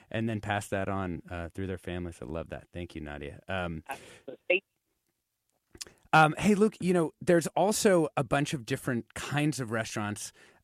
and then pass that on uh, through their families so i love that thank you nadia um, um, hey luke you know there's also a bunch of different kinds of restaurants